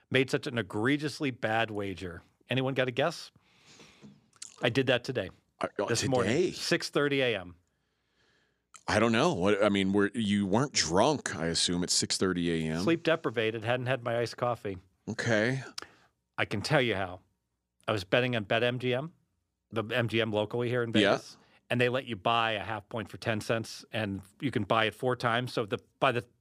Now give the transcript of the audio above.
made such an egregiously bad wager anyone got a guess i did that today this today. morning 6.30 a.m I don't know. I mean, you weren't drunk, I assume. At six thirty a.m. sleep deprivated hadn't had my iced coffee. Okay. I can tell you how. I was betting on MGM, the MGM locally here in Vegas, yeah. and they let you buy a half point for ten cents, and you can buy it four times. So the by the,